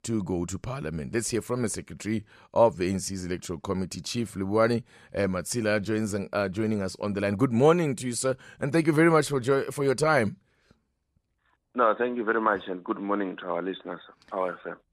to go to parliament. Let's hear from the secretary of the NC's electoral committee, Chief Lubwani uh, matsila, joins and, uh, joining us on the line. Good morning to you, sir, and thank you very much for jo- for your time. No, thank you very much, and good morning to